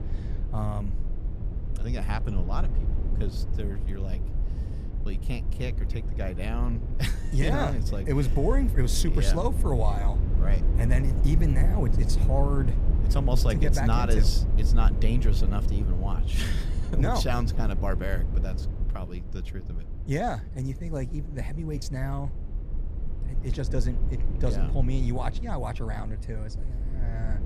Um, I think that happened to a lot of people because there's, you're like, well, you can't kick or take the guy down. Yeah, you know? it's like it was boring. For, it was super yeah. slow for a while. Right. And then it, even now, it's it's hard. It's almost like it's not into. as it's not dangerous enough to even watch. which no. sounds kind of barbaric, but that's probably the truth of it yeah and you think like even the heavyweights now it, it just doesn't it doesn't yeah. pull me and you watch yeah i watch a round or two it's like uh,